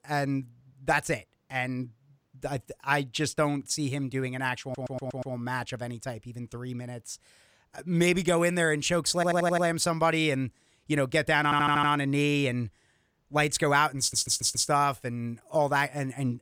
and that's it. And. I, I just don't see him doing an actual match of any type even three minutes maybe go in there and choke slam somebody and you know get down on a knee and lights go out and stuff and all that and and